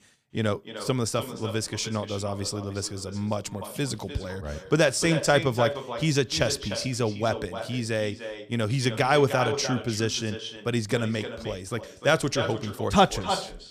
you know some of the stuff Lavisca Chenault does. Obviously, Lavisca is a much more physical player, right. but that same type of like he's a chess piece, he's a weapon, he's a you know he's a guy without a true position, but he's gonna make plays. Like that's what you're hoping for. Touches.